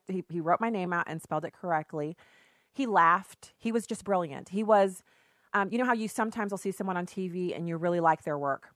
he, he wrote my name out and spelled it correctly. He laughed. He was just brilliant. He was, um, you know, how you sometimes will see someone on TV and you really like their work.